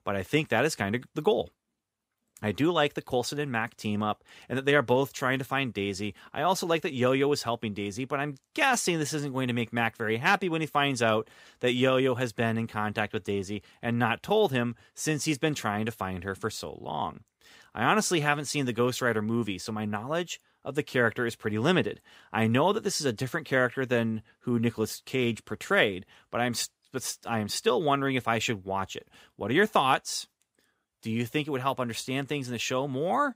but i think that is kind of the goal I do like the Colson and Mac team up and that they are both trying to find Daisy. I also like that Yo Yo is helping Daisy, but I'm guessing this isn't going to make Mac very happy when he finds out that Yo Yo has been in contact with Daisy and not told him since he's been trying to find her for so long. I honestly haven't seen the Ghost Rider movie, so my knowledge of the character is pretty limited. I know that this is a different character than who Nicholas Cage portrayed, but I'm, st- I'm still wondering if I should watch it. What are your thoughts? Do you think it would help understand things in the show more